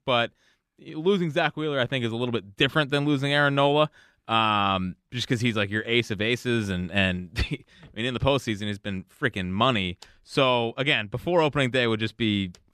but losing Zach Wheeler, I think, is a little bit different than losing Aaron Nola um, just because he's like your ace of aces. And, and I mean, in the postseason, he's been freaking money. So again, before opening day would just be,